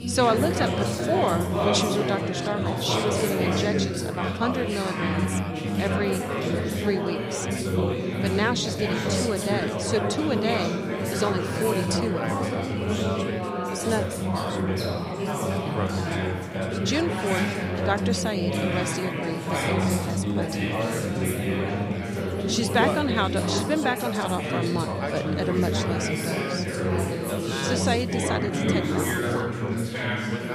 So I looked up before when she was with Dr. Starbranch, she was getting injections of 100 milligrams every three weeks. But now she's getting two a day. So two a day is only 42 over three weeks. So it's nothing. Right. June 4th. Doctor Saeed and Rusty agree that Andrea has plateaued. She's back on Haldol, she's been back on Haldol for a month, but at a much lesser dose. So Saeed decided to take her off.